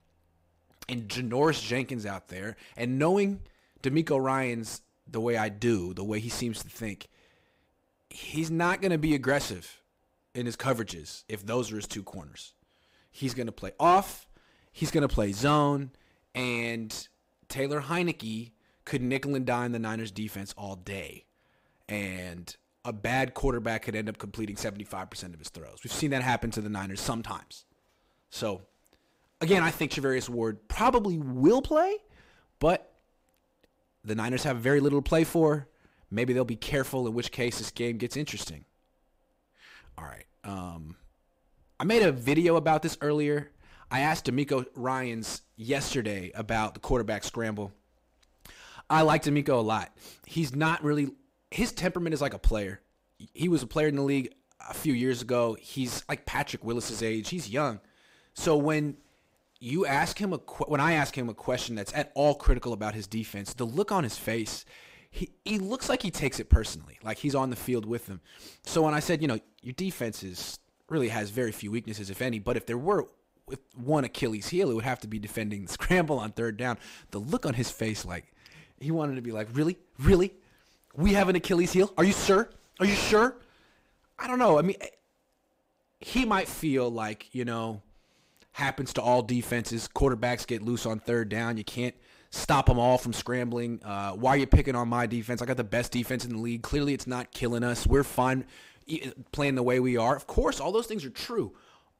and Janoris Jenkins out there. And knowing D'Amico Ryan's the way I do, the way he seems to think, he's not going to be aggressive in his coverages if those are his two corners. He's going to play off, he's going to play zone, and Taylor Heineke. Could nickel and dine the Niners defense all day. And a bad quarterback could end up completing 75% of his throws. We've seen that happen to the Niners sometimes. So, again, I think Trevarius Ward probably will play, but the Niners have very little to play for. Maybe they'll be careful, in which case this game gets interesting. All right. Um I made a video about this earlier. I asked D'Amico Ryans yesterday about the quarterback scramble. I like D'Amico a lot. He's not really his temperament is like a player. He was a player in the league a few years ago. He's like Patrick Willis's age. He's young. So when you ask him a when I ask him a question that's at all critical about his defense, the look on his face he, he looks like he takes it personally, like he's on the field with them. So when I said, you know, your defense is, really has very few weaknesses if any, but if there were with one Achilles heel, it would have to be defending the scramble on third down. The look on his face like he wanted to be like, Really? Really? We have an Achilles heel? Are you sure? Are you sure? I don't know. I mean, he might feel like, you know, happens to all defenses. Quarterbacks get loose on third down. You can't stop them all from scrambling. Uh, why are you picking on my defense? I got the best defense in the league. Clearly, it's not killing us. We're fine playing the way we are. Of course, all those things are true.